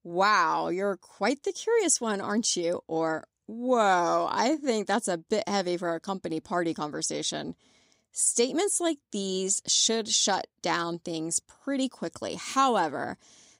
wow, you're quite the curious one, aren't you? Or, Whoa, I think that's a bit heavy for a company party conversation. Statements like these should shut down things pretty quickly. However,